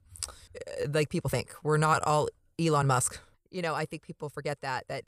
like people think we're not all Elon Musk. You know, I think people forget that, that,